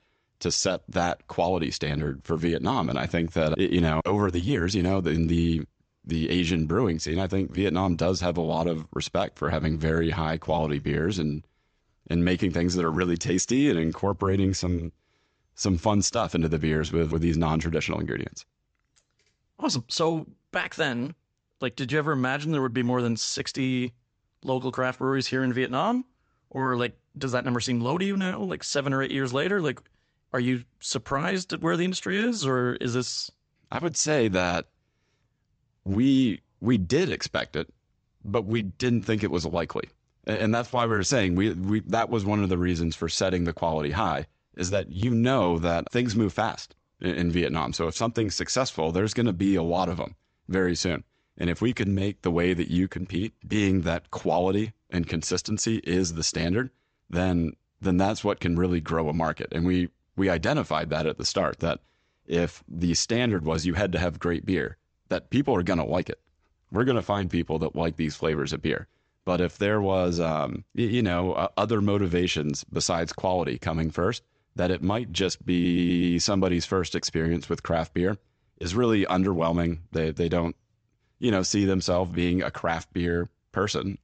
to set that quality standard for Vietnam. And I think that, it, you know, over the years, you know, in the the Asian brewing scene, I think Vietnam does have a lot of respect for having very high quality beers and and making things that are really tasty and incorporating some some fun stuff into the beers with, with these non-traditional ingredients. Awesome. So back then, like did you ever imagine there would be more than sixty local craft breweries here in Vietnam? Or like, does that number seem low to you now? Like seven or eight years later? Like are you surprised at where the industry is or is this i would say that we we did expect it but we didn't think it was likely and that's why we were saying we we that was one of the reasons for setting the quality high is that you know that things move fast in, in Vietnam so if something's successful there's going to be a lot of them very soon and if we can make the way that you compete being that quality and consistency is the standard then then that's what can really grow a market and we We identified that at the start that if the standard was you had to have great beer, that people are gonna like it. We're gonna find people that like these flavors of beer. But if there was, um, you know, uh, other motivations besides quality coming first, that it might just be somebody's first experience with craft beer is really underwhelming. They they don't you know see themselves being a craft beer person,